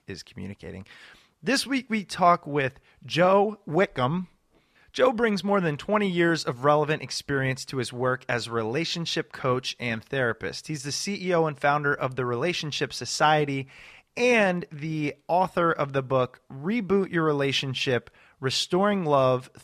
is communicating. This week, we talk with Joe Wickham. Joe brings more than 20 years of relevant experience to his work as relationship coach and therapist. He's the CEO and founder of the Relationship Society and the author of the book Reboot Your Relationship: Restoring Love